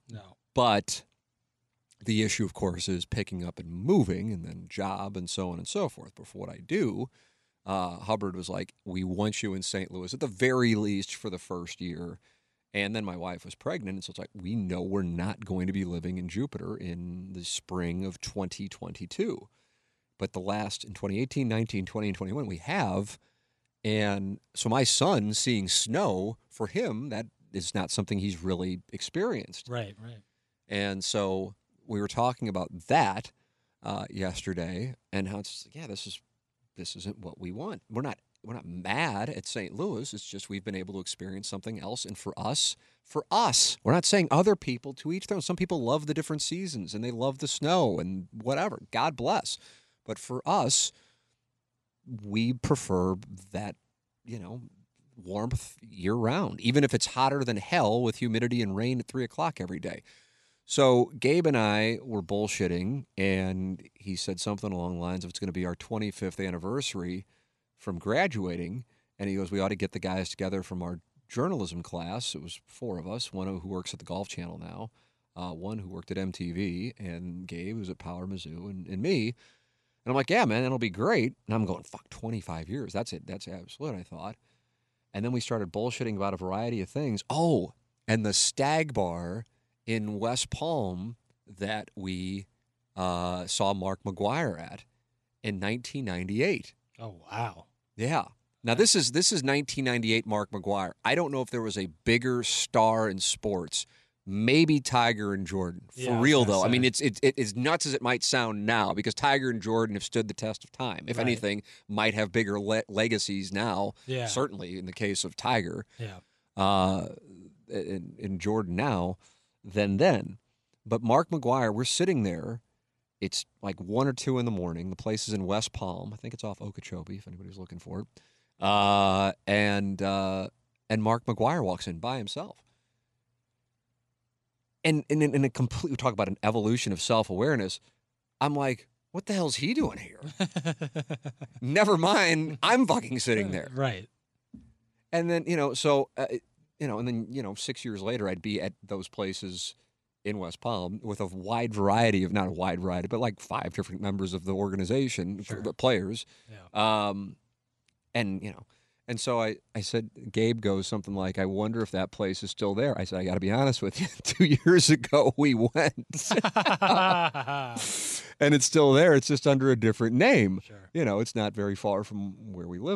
But. The issue, of course, is picking up and moving and then job and so on and so forth. But for what I do, uh, Hubbard was like, We want you in St. Louis at the very least for the first year. And then my wife was pregnant. And so it's like, We know we're not going to be living in Jupiter in the spring of 2022. But the last in 2018, 19, 20, and 21, we have. And so my son seeing snow for him, that is not something he's really experienced. Right, right. And so. We were talking about that uh, yesterday, and how it's yeah, this is this isn't what we want. We're not we're not mad at St. Louis. It's just we've been able to experience something else. And for us, for us, we're not saying other people to each other. Some people love the different seasons and they love the snow and whatever. God bless. But for us, we prefer that you know warmth year round, even if it's hotter than hell with humidity and rain at three o'clock every day. So Gabe and I were bullshitting, and he said something along the lines of, it's going to be our 25th anniversary from graduating. And he goes, we ought to get the guys together from our journalism class. It was four of us, one who works at the Golf Channel now, uh, one who worked at MTV, and Gabe was at Power Mizzou, and, and me. And I'm like, yeah, man, it'll be great. And I'm going, fuck, 25 years. That's it. That's absolute, I thought. And then we started bullshitting about a variety of things. Oh, and the stag bar— in West Palm, that we uh, saw Mark McGuire at in 1998. Oh wow! Yeah. Now right. this is this is 1998, Mark McGuire. I don't know if there was a bigger star in sports. Maybe Tiger and Jordan for yeah, real though. Yes, I mean, it's it's it, as nuts as it might sound now because Tiger and Jordan have stood the test of time. If right. anything, might have bigger le- legacies now. Yeah. Certainly in the case of Tiger. Yeah. Uh, in, in Jordan now. Then then. But Mark McGuire, we're sitting there. It's like one or two in the morning. The place is in West Palm. I think it's off Okeechobee, if anybody's looking for it. Uh, and uh and Mark McGuire walks in by himself. And in in a complete we talk about an evolution of self awareness, I'm like, what the hell is he doing here? Never mind. I'm fucking sitting there. Right. And then, you know, so uh, it, you know, and then you know, six years later I'd be at those places in West Palm with a wide variety of not a wide variety, but like five different members of the organization, sure. th- the players. Yeah. Um and you know, and so I, I said Gabe goes something like, I wonder if that place is still there. I said, I gotta be honest with you. Two years ago we went and it's still there. It's just under a different name. Sure. You know, it's not very far from where we